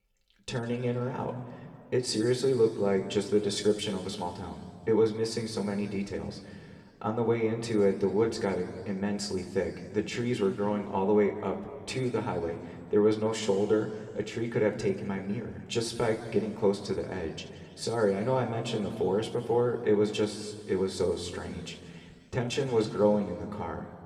turning in or out. It seriously looked like just the description of a small town. It was missing so many details. On the way into it, the woods got immensely thick. The trees were growing all the way up to the highway. There was no shoulder. A tree could have taken my mirror just by getting close to the edge. Sorry, I know I mentioned the forest before. It was just, it was so strange. Tension was growing in the car.